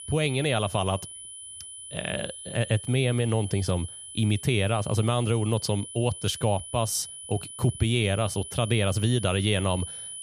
poängen är i alla fall att eh, ett mem är någonting som imiteras. alltså Med andra ord, något som återskapas och kopieras och traderas vidare genom